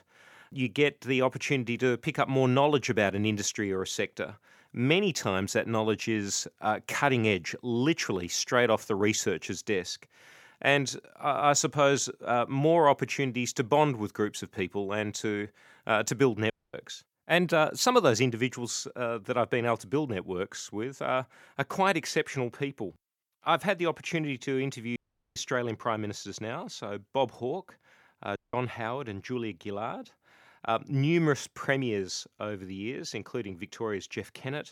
You get the opportunity to pick up more knowledge about an industry or a sector. Many times that knowledge is uh, cutting edge, literally straight off the researcher's desk and i suppose uh, more opportunities to bond with groups of people and to, uh, to build networks and uh, some of those individuals uh, that i've been able to build networks with are, are quite exceptional people i've had the opportunity to interview australian prime ministers now so bob hawke uh, john howard and julia gillard uh, numerous premiers over the years, including victoria's jeff kennett,